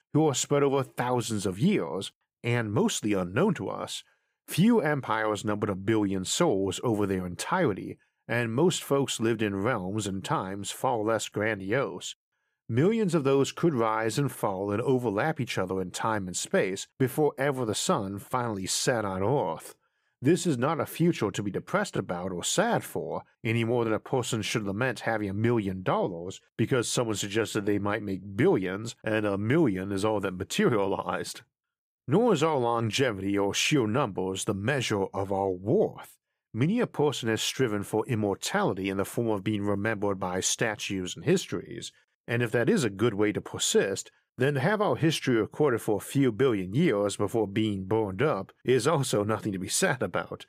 who are spread over thousands of years and mostly unknown to us. Few empires numbered a billion souls over their entirety, and most folks lived in realms and times far less grandiose. Millions of those could rise and fall and overlap each other in time and space before ever the sun finally set on earth. This is not a future to be depressed about or sad for, any more than a person should lament having a million dollars because someone suggested they might make billions and a million is all that materialized. Nor is our longevity or sheer numbers the measure of our worth. Many a person has striven for immortality in the form of being remembered by statues and histories. And if that is a good way to persist, then to have our history recorded for a few billion years before being burned up is also nothing to be sad about,